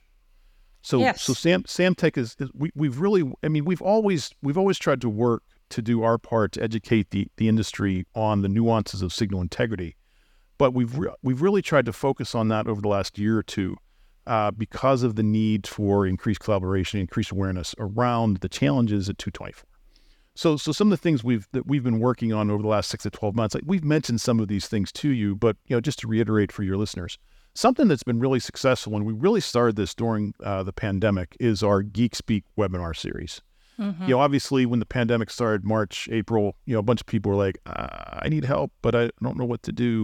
So, yes. so Sam, tech is. is we, we've really. I mean, we've always. We've always tried to work to do our part to educate the the industry on the nuances of signal integrity, but we've we've really tried to focus on that over the last year or two uh, because of the need for increased collaboration, increased awareness around the challenges at two twenty four. So, so some of the things we've that we've been working on over the last six to twelve months. Like we've mentioned some of these things to you, but you know, just to reiterate for your listeners something that's been really successful and we really started this during uh, the pandemic is our geek speak webinar series mm-hmm. you know obviously when the pandemic started march april you know a bunch of people were like uh, i need help but i don't know what to do